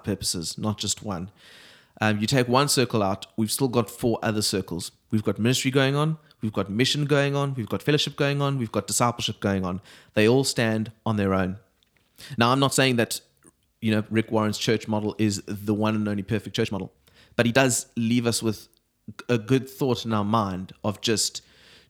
purposes, not just one. Um, you take one circle out, we've still got four other circles. We've got ministry going on, we've got mission going on, we've got fellowship going on, we've got discipleship going on. They all stand on their own. Now, I'm not saying that, you know, Rick Warren's church model is the one and only perfect church model but he does leave us with a good thought in our mind of just